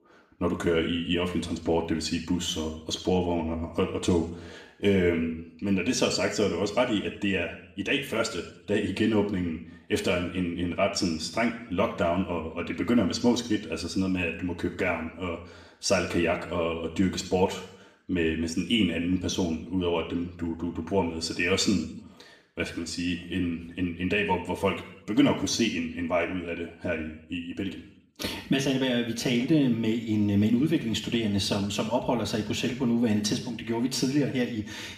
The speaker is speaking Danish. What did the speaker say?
når du kører i, i offentlig transport, det vil sige bus og, og sporvogn og, og, og tog. Øhm, men når det så er sagt, så er du også ret i, at det er i dag første dag i genåbningen, efter en, en, en ret sådan, streng lockdown, og, og det begynder med små skridt, altså sådan noget med, at du må købe garn og sejle kajak og, og dyrke sport med, med sådan en anden person, udover dem, du, du, du bor med. Så det er også sådan hvad skal man sige, en, en, en dag, hvor, hvor folk begynder at kunne se en, en vej ud af det her i, i, i Belgien. Mads Anneberg, vi talte med en med en udviklingsstuderende som som opholder sig i Bruxelles på nuværende tidspunkt det gjorde vi tidligere her i